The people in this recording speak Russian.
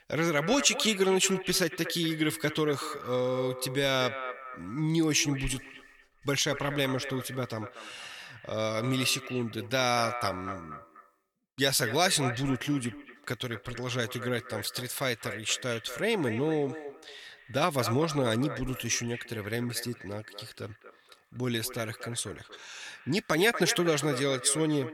разработчики игр начнут писать такие игры, в которых э, у тебя не очень будет большая проблема, что у тебя там э, миллисекунды, да, там. Я согласен, будут люди, которые продолжают играть там в Street Fighter и считают фреймы, но да, возможно, они будут еще некоторое время сидеть на каких-то более старых консолях. Непонятно, что должна делать Sony